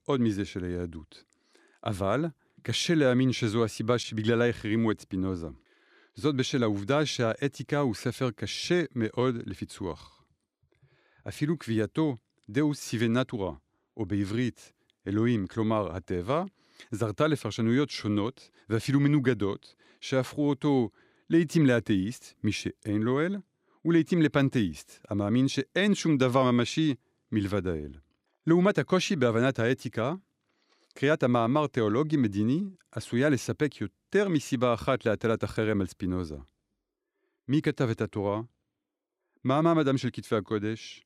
מזה של היהדות, אבל קשה להאמין שזו הסיבה שבגללה החרימו את ספינוזה. זאת בשל העובדה שהאתיקה הוא ספר קשה מאוד לפיצוח. אפילו קביעתו, דאו סיבי נטורה, או בעברית אלוהים, כלומר הטבע, זרתה לפרשנויות שונות ואפילו מנוגדות, שהפכו אותו לעתים לאתאיסט, מי שאין לו אל, ולעתים לפנתאיסט, המאמין שאין שום דבר ממשי מלבד האל. לעומת הקושי בהבנת האתיקה, קריאת המאמר תיאולוגי-מדיני עשויה לספק יותר מסיבה אחת להטלת החרם על ספינוזה. מי כתב את התורה? מה המעמדם של כתפי הקודש?